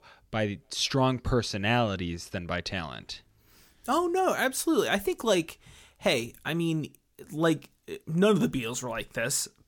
by strong personalities than by talent. Oh no, absolutely. I think like. Hey, I mean, like, none of the Beatles were like this,